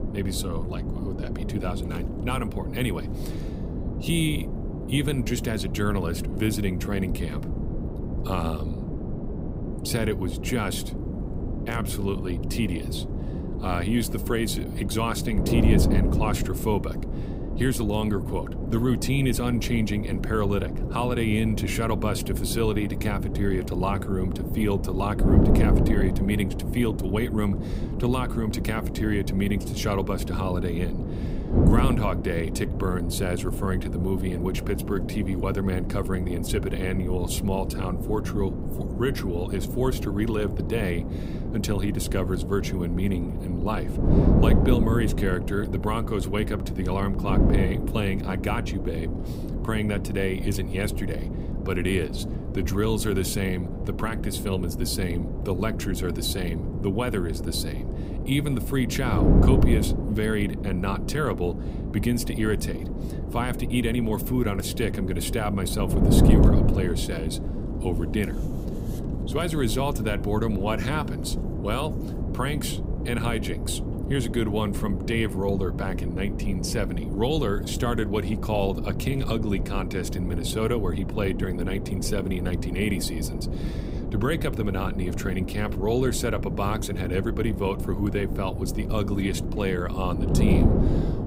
maybe so like what would that be 2009 not important anyway he even just as a journalist visiting training camp um, said it was just absolutely tedious uh, he used the phrase exhausting tedious and claustrophobic here's a longer quote the routine is unchanging and paralytic holiday inn to shuttle bus to facility to cafeteria to locker room to field to locker room to cafeteria to meetings to field to weight room to locker room to cafeteria to meetings to shuttle bus to holiday inn Groundhog Day, Tick Burns says, referring to the movie in which Pittsburgh TV weatherman covering the insipid annual small town fortru- for- ritual is forced to relive the day until he discovers virtue and meaning in life. Like Bill Murray's character, the Broncos wake up to the alarm clock pay- playing, I got you, babe, praying that today isn't yesterday but it is the drills are the same the practice film is the same the lectures are the same the weather is the same even the free chow copious varied and not terrible begins to irritate if i have to eat any more food on a stick i'm going to stab myself with the skewer a player says over dinner. so as a result of that boredom what happens well pranks and hijinks. Here's a good one from Dave Roller back in 1970. Roller started what he called a King Ugly contest in Minnesota, where he played during the 1970 and 1980 seasons. To break up the monotony of training camp, Roller set up a box and had everybody vote for who they felt was the ugliest player on the team.